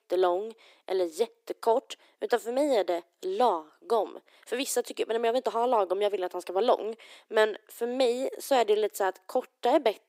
eller jättekort. Utan för mig är det lagom. För vissa tycker, men jag vill inte ha lagom, jag vill att han ska vara lång. Men för mig så är det lite så att korta är